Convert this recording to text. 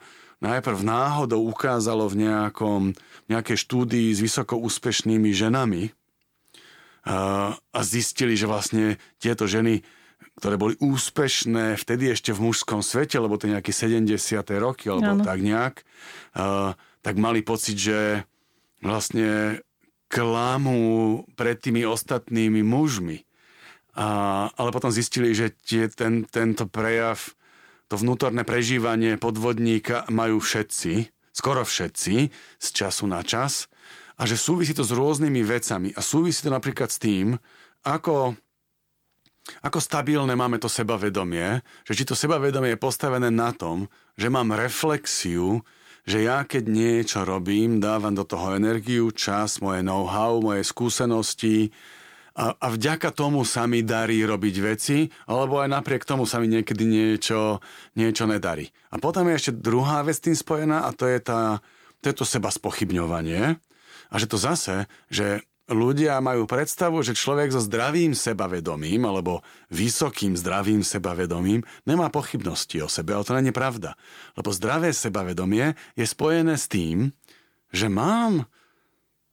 najprv náhodou ukázalo v nejakom, nejakej štúdii s vysoko úspešnými ženami, uh, a zistili, že vlastne tieto ženy ktoré boli úspešné vtedy ešte v mužskom svete, lebo to je nejaké 70. roky, no. alebo tak nejak, uh, tak mali pocit, že vlastne klamú pred tými ostatnými mužmi. Uh, ale potom zistili, že tie, ten, tento prejav, to vnútorné prežívanie podvodníka majú všetci, skoro všetci, z času na čas. A že súvisí to s rôznymi vecami. A súvisí to napríklad s tým, ako... Ako stabilné máme to sebavedomie? Že či to sebavedomie je postavené na tom, že mám reflexiu, že ja keď niečo robím, dávam do toho energiu, čas, moje know-how, moje skúsenosti a, a vďaka tomu sa mi darí robiť veci, alebo aj napriek tomu sa mi niekedy niečo, niečo nedarí. A potom je ešte druhá vec tým spojená a to je tá, to, to seba spochybňovanie. A že to zase, že ľudia majú predstavu, že človek so zdravým sebavedomím alebo vysokým zdravým sebavedomím nemá pochybnosti o sebe, ale to nie je pravda. Lebo zdravé sebavedomie je spojené s tým, že mám